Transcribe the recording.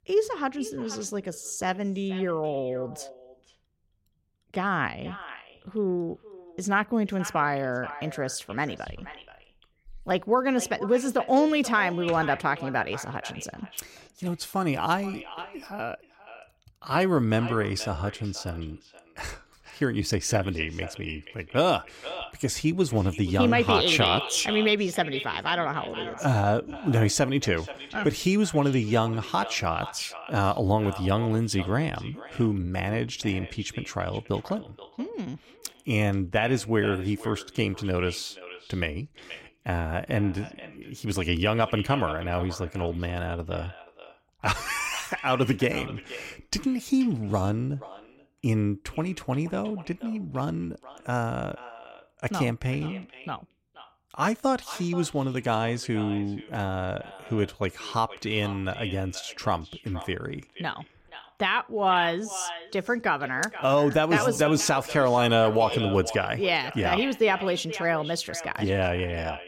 Asa Hutchinson is just like a seventy year old guy who is not going to inspire interest from anybody like we're going to spend this is the only time we will end up talking about asa Hutchinson you know it's funny i uh, I remember asa Hutchinson hearing you say seventy makes me like huh. Because he was one of the young hotshots. I mean, maybe he's seventy-five. I don't know how old he is. Uh, no, he's seventy-two. Oh. But he was one of the young hotshots, uh, along with young Lindsey Graham, who managed the impeachment trial of Bill Clinton. Mm. And that is where he first came to notice to me. Uh, and he was like a young up-and-comer, and now he's like an old man out of the out of the game. Didn't he run in twenty twenty though? Didn't he run? Uh, a no. campaign? No. I thought he was one of the guys who uh, who had like hopped in against Trump in theory. No, that was different governor. Oh, that, that was, was that was South Carolina walk in the woods guy. Yeah, yeah. That, he was the Appalachian Trail mistress guy. Yeah, yeah, yeah.